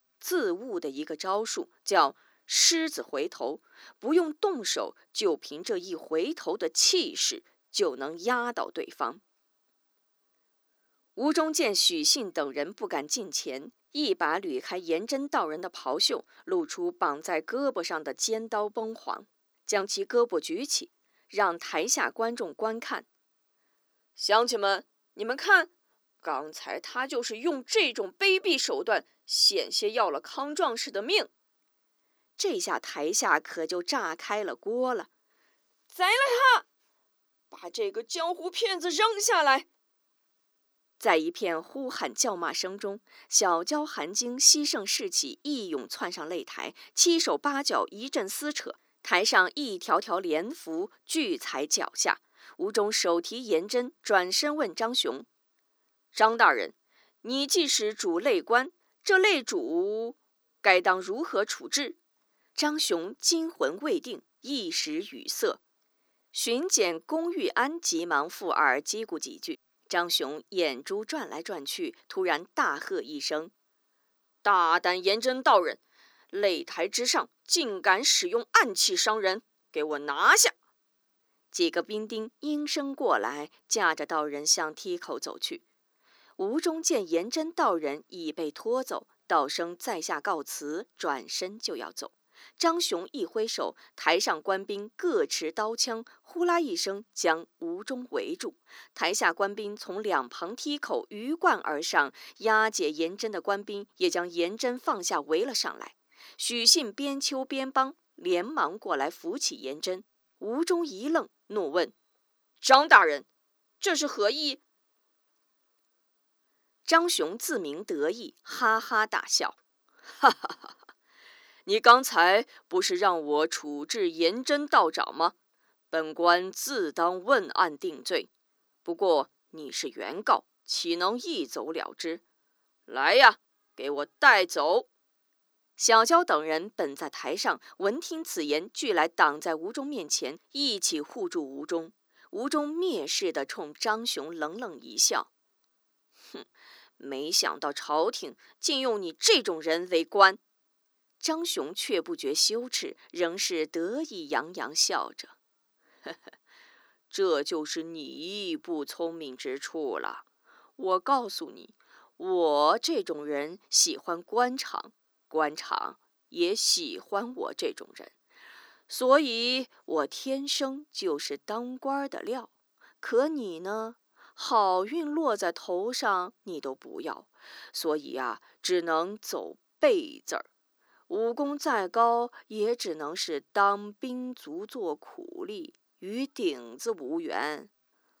自悟的一个招数，叫“狮子回头”，不用动手，就凭这一回头的气势，就能压倒对方。吴中见许信等人不敢近前，一把捋开严真道人的袍袖，露出绑在胳膊上的尖刀崩簧，将其胳膊举起，让台下观众观看。乡亲们，你们看，刚才他就是用这种卑鄙手段，险些要了康壮士的命。这下台下可就炸开了锅了！宰了他，把这个江湖骗子扔下来！在一片呼喊叫骂声中，小娇含惊，西胜士气，一涌窜上擂台，七手八脚一阵撕扯，台上一条条连符聚踩脚下。吴忠手提银针，转身问张雄：“张大人，你既是主擂官，这擂主该当如何处置？”张雄惊魂未定，一时语塞。巡检公玉安急忙附耳嘀咕几句。张雄眼珠转来转去，突然大喝一声：“大胆！颜真道人，擂台之上竟敢使用暗器伤人，给我拿下！”几个兵丁应声过来，架着道人向梯口走去。吴中见颜真道人已被拖走，道生在下告辞”，转身就要走。张雄一挥手，台上官兵各持刀枪，呼啦一声将吴忠围住。台下官兵从两旁梯口鱼贯而上，押解颜真的官兵也将颜真放下，围了上来。许信边丘边帮，连忙过来扶起颜真。吴忠一愣，怒问：“张大人，这是何意？”张雄自鸣得意，哈哈大笑，哈哈哈。你刚才不是让我处置严真道长吗？本官自当问案定罪。不过你是原告，岂能一走了之？来呀，给我带走！小娇等人本在台上，闻听此言，俱来挡在吴忠面前，一起护住吴忠。吴忠蔑视地冲张雄冷冷一笑：“哼，没想到朝廷竟用你这种人为官。”张雄却不觉羞耻，仍是得意洋洋笑着。呵呵，这就是你不聪明之处了。我告诉你，我这种人喜欢官场，官场也喜欢我这种人，所以我天生就是当官的料。可你呢，好运落在头上你都不要，所以啊，只能走背字武功再高，也只能是当兵卒做苦力，与顶子无缘